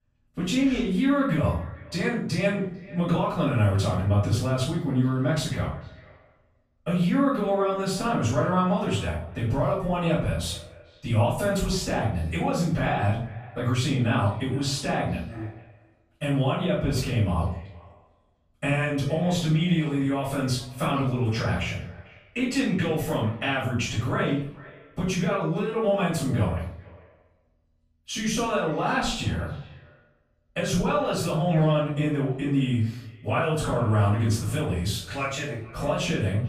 But Jamie, a year ago, Dan, Dan McLaughlin and I were talking about this last week when you were in Mexico. A year ago, around this time, it was right around Mother's Day, they brought up Juan Yepes. The offense was stagnant. It wasn't bad like we're seeing now, it was stagnant. Mm-hmm. And Juan Yepes came up, and almost immediately the offense found a little traction. It didn't go from average to great, but you got a little momentum going. So, you saw that last year, as well as the home run in the, in the wild card round against the Phillies. Clutch hitting. Clutch hitting.